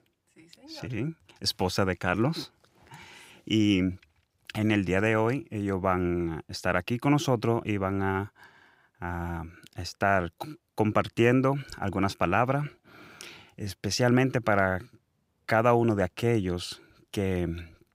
sí, esposa de Carlos. Y en el día de hoy ellos van a estar aquí con nosotros y van a, a estar compartiendo algunas palabras, especialmente para cada uno de aquellos que...